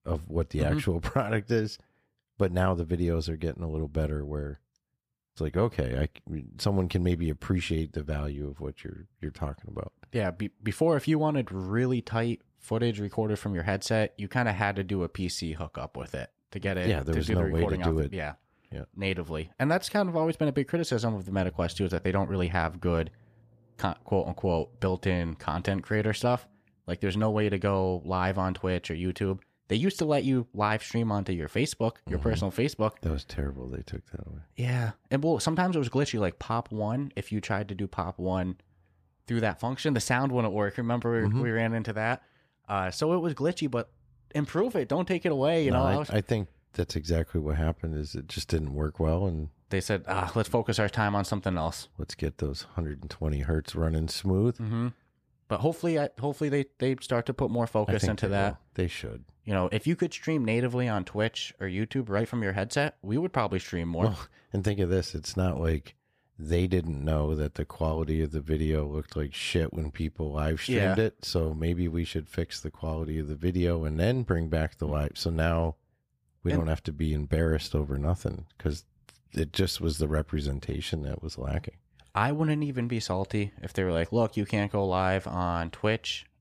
of what the mm-hmm. actual product is. But now the videos are getting a little better where it's like, okay, I, someone can maybe appreciate the value of what you're, you're talking about. Yeah. Be, before, if you wanted really tight footage recorded from your headset, you kind of had to do a PC hookup with it to get it. Yeah. There to was no the way to do up, it. Yeah. Yeah, natively, and that's kind of always been a big criticism of the MetaQuest too is that they don't really have good, quote unquote, built-in content creator stuff. Like, there's no way to go live on Twitch or YouTube. They used to let you live stream onto your Facebook, your mm-hmm. personal Facebook. That was terrible. They took that away. Yeah, and well, sometimes it was glitchy. Like, pop one if you tried to do pop one through that function, the sound wouldn't work. Remember we, mm-hmm. we ran into that. Uh, so it was glitchy, but improve it. Don't take it away. You no, know, I, I, was, I think. That's exactly what happened. Is it just didn't work well, and they said, "Ah, let's focus our time on something else. Let's get those 120 hertz running smooth." Mm-hmm. But hopefully, hopefully, they they start to put more focus into they that. Will. They should, you know, if you could stream natively on Twitch or YouTube right from your headset, we would probably stream more. Well, and think of this: it's not like they didn't know that the quality of the video looked like shit when people live streamed yeah. it. So maybe we should fix the quality of the video and then bring back the live. So now we and, don't have to be embarrassed over nothing because it just was the representation that was lacking i wouldn't even be salty if they were like look you can't go live on twitch